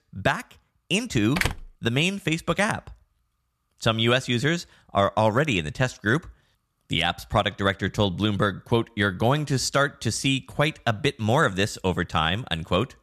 back into the main Facebook app. Some US users are already in the test group the app's product director told bloomberg quote you're going to start to see quite a bit more of this over time unquote